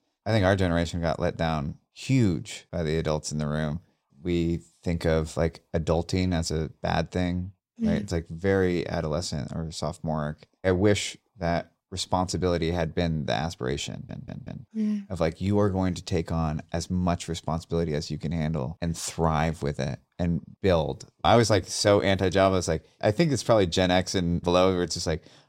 I think our generation got let down huge by the adults in the room. We think of like adulting as a bad thing, mm. right? It's like very adolescent or sophomoric. I wish that responsibility had been the aspiration yeah. of like you are going to take on as much responsibility as you can handle and thrive with it and build i was like so anti-java it's like i think it's probably gen x and below where it's just like